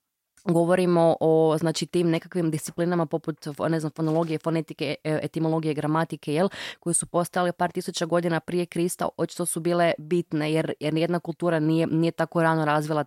govorimo o, znači, tim nekakvim disciplinama poput, ne znam, fonologije, fonetike, etimologije, gramatike, jel koje su postale par tisuća godina prije Krista, očito su bile bitne jer, jer jedna kultura nije, nije tako rano razvila